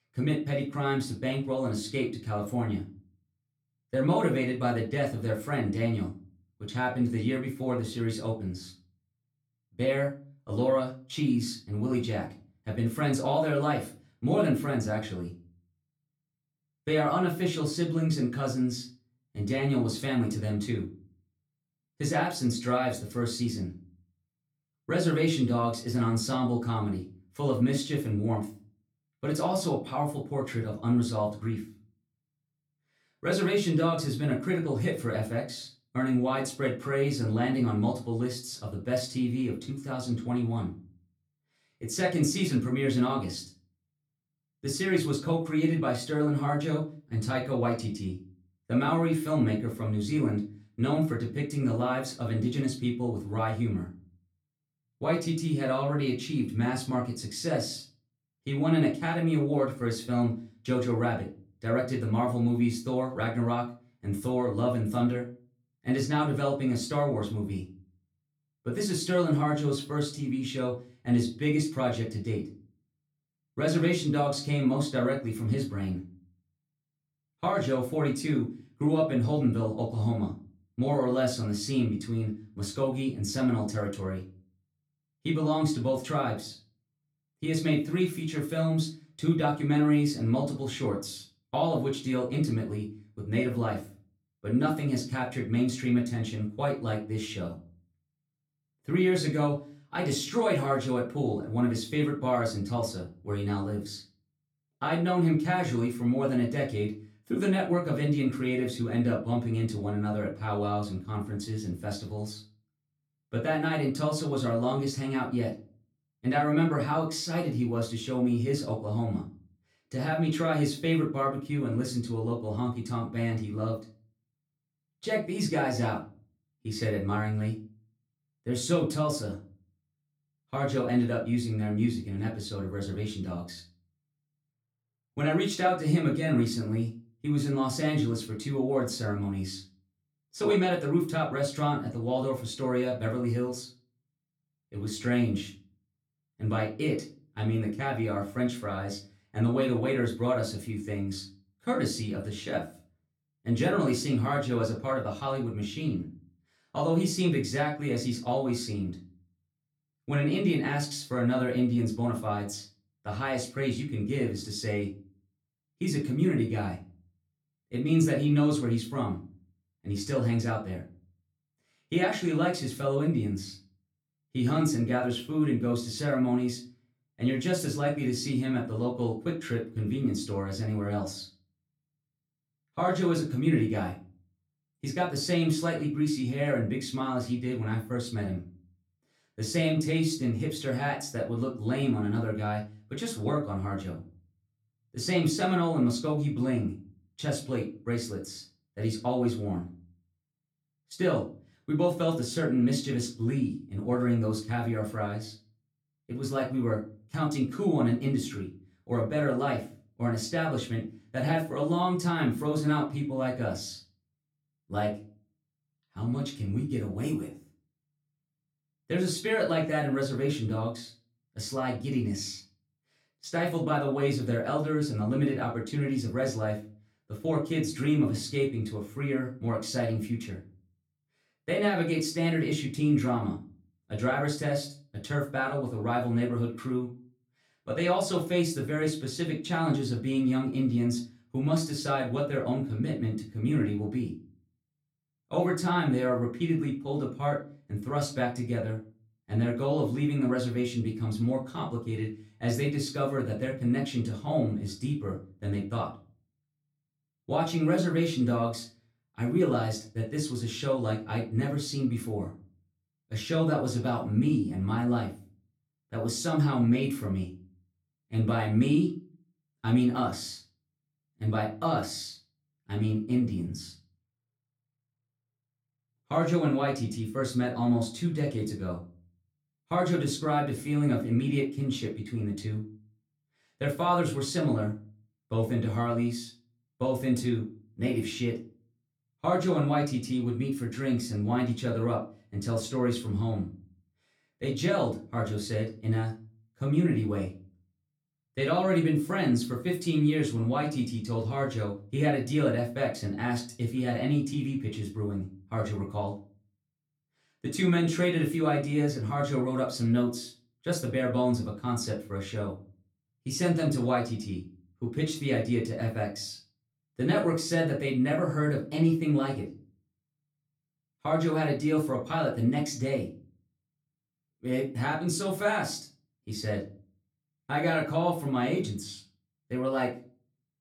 commit petty crimes to bankroll and escape to California. They're motivated by the death of their friend Daniel, which happened the year before the series opens. Bear, Alora, Cheese, and Willie Jack have been friends all their life, more than friends actually. They are unofficial siblings and cousins, and Daniel was family to them too. His absence drives the first season. Reservation Dogs is an ensemble comedy full of mischief and warmth. But it's also a powerful portrait of unresolved grief. Reservation Dogs has been a critical hit for FX, earning widespread praise and landing on multiple lists of the best TV of 2021. Its second season premieres in August. The series was co created by Sterling Harjo and Taika Waititi, the Maori filmmaker from New Zealand known for depicting the lives of indigenous people with wry humor. Waititi had already achieved mass market success. He won an Academy Award for his film Jojo Rabbit, directed the Marvel movies Thor, Ragnarok, and Thor, Love and Thunder, and is now developing a Star Wars movie. But this is Sterling Harjo's first TV show and his biggest project to date. Reservation dogs came most directly from his brain. Harjo, 42, grew up in Holdenville, Oklahoma, more or less on the seam between Muskogee and Seminole territory. He belongs to both tribes. He has made three feature films, two documentaries, and multiple shorts, all of which deal intimately with Native life. But nothing has captured mainstream attention quite like this show. Three years ago, I destroyed Harjo at pool at one of his favorite bars in Tulsa, where he now lives. I'd known him casually for more than a decade through the network of Indian creatives who end up bumping into one another at powwows and conferences and festivals. But that night in Tulsa was our longest hangout yet. And I remember how excited he was to show me his Oklahoma, to have me try his favorite barbecue and listen to a local honky tonk band he loved. Check these guys out, he said admiringly. They're so Tulsa. Harjo ended up using their music in an episode of Reservation Dogs. When I reached out to him again recently, he was in Los Angeles for two awards ceremonies. So we met at the rooftop restaurant at the Waldorf Astoria, Beverly Hills. It was strange. And by it, I mean the caviar, french fries, and the way the waiters brought us a few things, courtesy of the chef, and generally seeing Harjo as a part of the Hollywood machine, although he seemed exactly as he's always seemed. When an Indian asks for another Indian's bona fides, the highest praise you can give is to say, he's a community guy. It means that he knows where he's from, and he still hangs out there. He actually likes his fellow Indians. He hunts and gathers food and goes to ceremonies, and you're just as likely to see him at the local Quick Trip convenience store as anywhere else. Harjo is a community guy. He's got the same slightly greasy hair and big smile as he did when I first met him. The same taste in hipster hats that would look lame on another guy, but just work on Harjo. The same Seminole and Muskogee bling, chestplate, bracelets that he's always worn. Still, we both felt a certain mischievous glee in ordering those caviar fries. It was like we were counting coup on an industry, or a better life, or an establishment that had for a long time frozen out people like us. Like, how much can we get away with? There's a spirit like that in reservation dogs, a sly giddiness. Stifled by the ways of their elders and the limited opportunities of res life, the four kids dream of escaping to a freer, more exciting future. They navigate standard issue teen drama, a driver's test, a turf battle with a rival neighborhood crew. But they also face the very specific challenges of being young Indians who must decide what their own commitment to community will be. Over time, they are repeatedly pulled apart and thrust back together, and their goal of leaving the reservation becomes more complicated as they discover that their connection to home is deeper than they thought. Watching reservation dogs. I realized that this was a show like I'd never seen before. A show that was about me and my life. That was somehow made for me. And by me, I mean us. And by us, I mean Indians. Harjo and YTT first met almost two decades ago. Harjo described a feeling of immediate kinship between the two. Their fathers were similar, both into Harleys, both into native shit. Harjo and YTT would meet for drinks and wind each other up and tell stories from home. They gelled, Harjo said, in a community way. They'd already been friends for 15 years when YTT told Harjo he had a deal at FX and asked if he had any TV pitches brewing, Harjo recalled. The two men traded a few ideas and Harjo wrote up some notes, just the bare bones of a concept for a show. He sent them to YTT, who pitched the idea to FX. The network said that they'd never heard of anything like it. Harjo had a deal for a pilot the next day. It happened so fast, he said. I got a call from my agents. They were like,